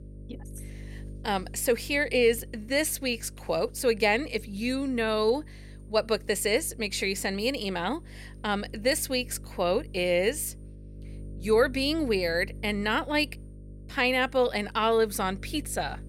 Um, so here is this week's quote so again if you know what book this is make sure you send me an email um, this week's quote is you're being weird and not like pineapple and olives on pizza